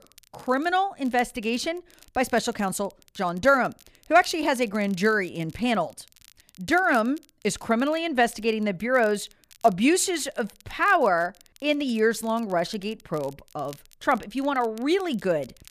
criminal investigation by Special Counsel John Durham, who actually has a grand jury in panelled. Durham is criminally investigating the bureau's abuses of power in the years-long RussiaGate probe of. Trump, if you want a really good